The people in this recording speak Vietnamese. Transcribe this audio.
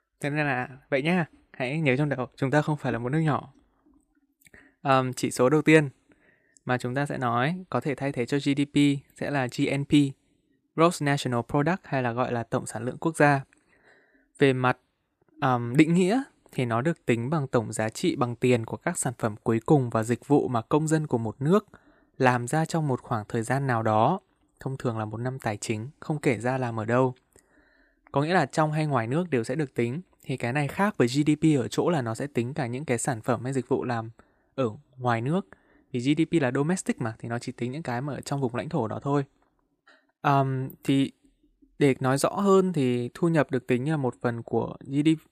cho nên là vậy nhá hãy nhớ trong đầu chúng ta không phải là một nước nhỏ um, chỉ số đầu tiên mà chúng ta sẽ nói có thể thay thế cho gdp sẽ là gnp gross national product hay là gọi là tổng sản lượng quốc gia về mặt um, định nghĩa thì nó được tính bằng tổng giá trị bằng tiền của các sản phẩm cuối cùng và dịch vụ mà công dân của một nước làm ra trong một khoảng thời gian nào đó thông thường là một năm tài chính không kể ra làm ở đâu có nghĩa là trong hay ngoài nước đều sẽ được tính thì cái này khác với gdp ở chỗ là nó sẽ tính cả những cái sản phẩm hay dịch vụ làm ở ngoài nước vì GDP là domestic mà, thì nó chỉ tính những cái mà ở trong vùng lãnh thổ đó thôi. Um, thì để nói rõ hơn thì thu nhập được tính là một phần của GDP,